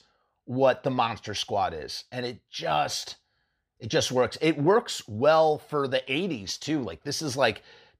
what the monster squad is and it just it just works it works well for the 80s too like this is like